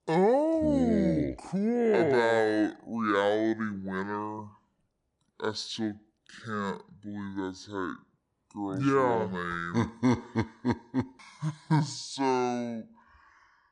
Oh, cool. cool! About reality winner, I still can't believe that's that girl's yeah. real name. so,